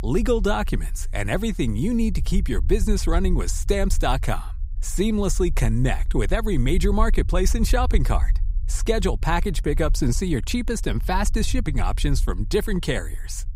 legal documents, and everything you need to keep your business running with Stamps.com. Seamlessly connect with every major marketplace and shopping cart. Schedule package pickups and see your cheapest and fastest shipping options from different carriers